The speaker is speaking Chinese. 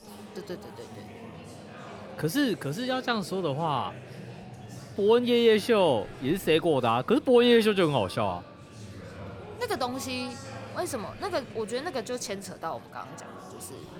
哦，对对对对对。可是可是要这样说的话，伯恩夜夜秀也是塞过的啊。可是伯恩夜夜秀就很好笑啊。那个东西为什么？那个我觉得那个就牵扯到我们刚刚讲的，就是